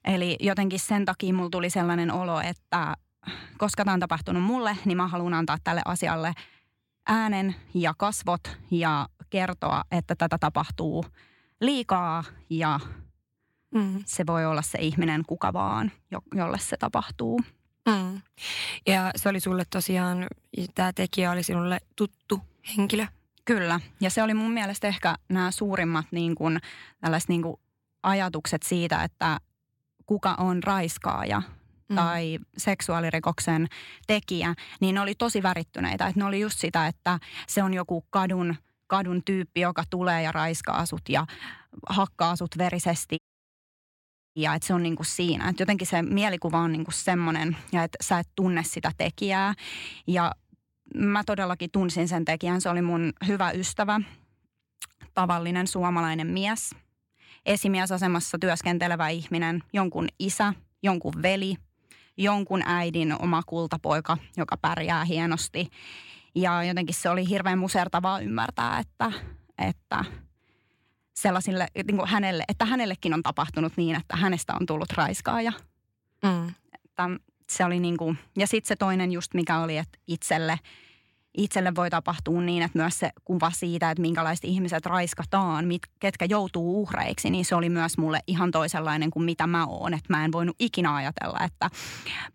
Eli jotenkin sen takia mulla tuli sellainen olo, että koska tämä on tapahtunut mulle, niin mä haluan antaa tälle asialle äänen ja kasvot ja kertoa, että tätä tapahtuu. Liikaa ja mm. se voi olla se ihminen kuka vaan, jo- jolle se tapahtuu. Mm. Ja se oli sulle tosiaan, tämä tekijä oli sinulle tuttu henkilö? Kyllä. Ja se oli mun mielestä ehkä nämä suurimmat niin kun, niin kun, ajatukset siitä, että kuka on raiskaaja mm. tai seksuaalirikoksen tekijä. Niin ne oli tosi värittyneitä. Että ne oli just sitä, että se on joku kadun kadun tyyppi, joka tulee ja raiskaa asut ja hakkaa asut verisesti ja et se on niinku siinä. Et jotenkin se mielikuva on niinku semmoinen, että sä et tunne sitä tekijää ja mä todellakin tunsin sen tekijän. Se oli mun hyvä ystävä, tavallinen suomalainen mies, esimiesasemassa työskentelevä ihminen, jonkun isä, jonkun veli, jonkun äidin oma kultapoika, joka pärjää hienosti. Ja jotenkin se oli hirveän musertavaa ymmärtää, että... Että niin kuin hänelle, että hänellekin on tapahtunut niin, että hänestä on tullut raiskaaja. Mm. Että se oli niin kuin. Ja sitten se toinen just, mikä oli, että itselle, itselle voi tapahtua niin, että myös se kuva siitä, että minkälaiset ihmiset raiskataan, mit, ketkä joutuu uhreiksi, niin se oli myös mulle ihan toisenlainen kuin mitä mä oon. Että mä en voinut ikinä ajatella, että